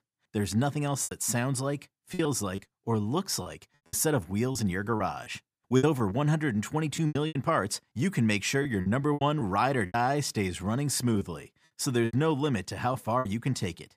There's nothing else that sounds like, feels like, or looks like the set of wheels in your garage. With over 122 million parts, you can make sure your number one ride or die stays running smoothly, so there's no limit to how far you can take it.